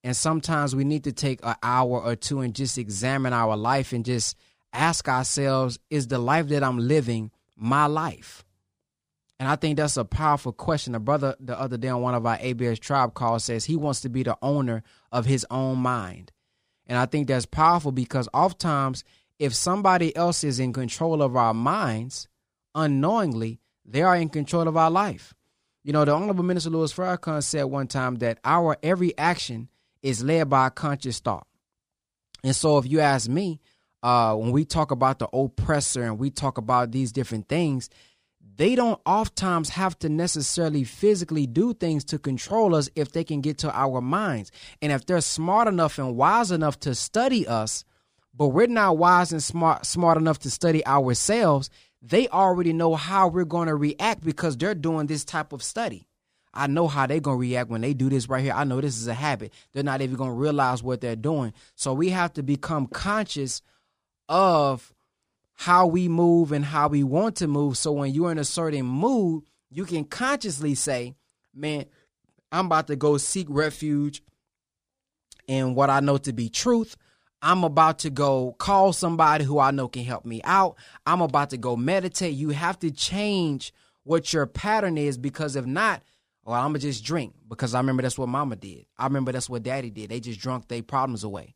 And sometimes we need to take an hour or two and just examine our life and just ask ourselves, is the life that I'm living my life? And I think that's a powerful question. A brother the other day on one of our ABS tribe calls says he wants to be the owner of his own mind. And I think that's powerful because oftentimes, if somebody else is in control of our minds unknowingly, they are in control of our life. You know, the Honorable Minister Louis Farrakhan said one time that our every action is led by conscious thought. And so, if you ask me, uh, when we talk about the oppressor and we talk about these different things, they don't oftentimes have to necessarily physically do things to control us if they can get to our minds and if they're smart enough and wise enough to study us but we're not wise and smart smart enough to study ourselves they already know how we're going to react because they're doing this type of study. I know how they're going to react when they do this right here. I know this is a habit. They're not even going to realize what they're doing. So we have to become conscious of how we move and how we want to move. So, when you're in a certain mood, you can consciously say, Man, I'm about to go seek refuge in what I know to be truth. I'm about to go call somebody who I know can help me out. I'm about to go meditate. You have to change what your pattern is because, if not, well, I'm going to just drink because I remember that's what mama did. I remember that's what daddy did. They just drunk their problems away.